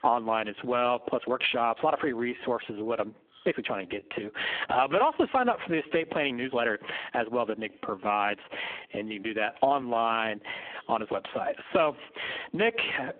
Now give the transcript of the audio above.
online as well plus workshops a lot of free resources what i'm basically trying to get to uh, but also sign up for the estate planning newsletter as well that nick provides and you can do that online on his website so nick